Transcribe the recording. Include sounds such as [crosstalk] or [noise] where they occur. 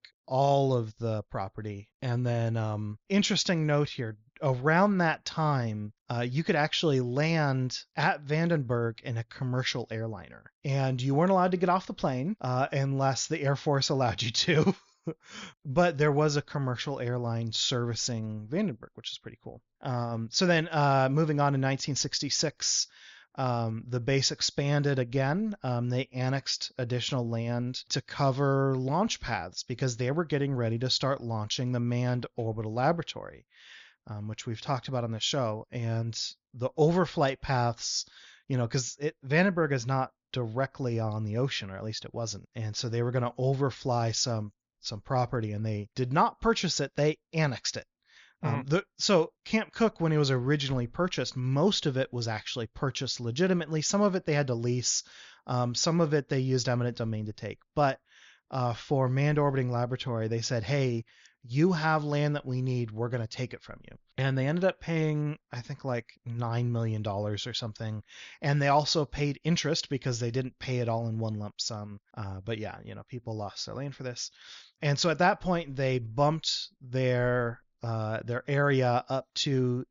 all of the property. And then, um, interesting note here around that time, uh, you could actually land at Vandenberg in a commercial airliner, and you weren't allowed to get off the plane uh, unless the Air Force allowed you to. [laughs] but there was a commercial airline servicing Vandenberg, which is pretty cool. Um, so then uh, moving on in 1966, um, the base expanded again. Um, they annexed additional land to cover launch paths because they were getting ready to start launching the manned orbital laboratory, um, which we've talked about on the show and the overflight paths, you know, cause it Vandenberg is not directly on the ocean or at least it wasn't. And so they were going to overfly some, some property and they did not purchase it, they annexed it. Mm-hmm. Um, the, so, Camp Cook, when it was originally purchased, most of it was actually purchased legitimately. Some of it they had to lease, um, some of it they used eminent domain to take. But uh, for manned orbiting laboratory, they said, hey, you have land that we need, we're going to take it from you. And they ended up paying, I think, like $9 million or something. And they also paid interest because they didn't pay it all in one lump sum. Uh, but yeah, you know, people lost their land for this. And so at that point, they bumped their uh, their area up to